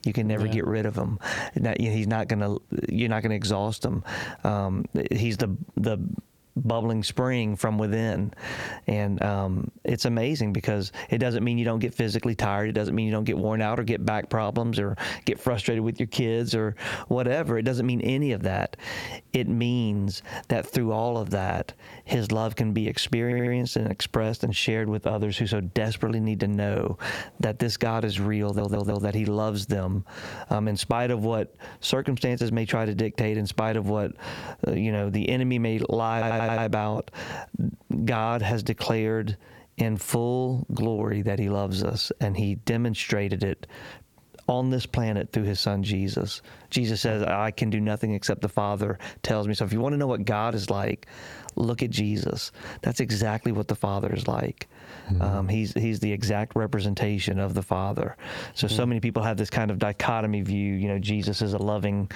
you can never yeah. get rid of him. Now, he's not gonna. You're not gonna exhaust him. Um, he's the the bubbling spring from within, and um, it's amazing because it doesn't mean you don't get physically tired. It doesn't mean you don't get worn out or get back problems or get frustrated with your kids or whatever. It doesn't mean any of that. It means that through all of that his love can be experienced and expressed and shared with others who so desperately need to know that this god is real that he loves them um, in spite of what circumstances may try to dictate in spite of what uh, you know the enemy may lie about god has declared in full glory that he loves us and he demonstrated it on this planet through his son jesus jesus says i can do nothing except the father tells me so if you want to know what god is like look at Jesus that's exactly what the father is like mm-hmm. um, he's he's the exact representation of the father so mm-hmm. so many people have this kind of dichotomy view you know Jesus is a loving